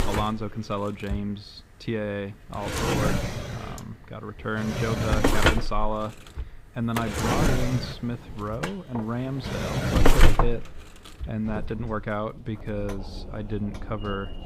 Alonzo, Cancelo, James, TA all scored. Um, got a return, Jota, Captain Sala, and then I brought in Smith, Rowe, and Ramsdale. So I took a hit, and that didn't work out because I didn't cover.